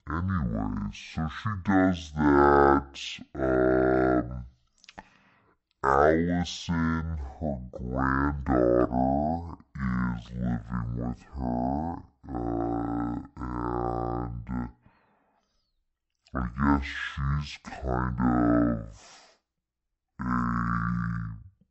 Anyway, so she does that. Um, Allison, her granddaughter, is living with her, uh, and I guess she's kind of a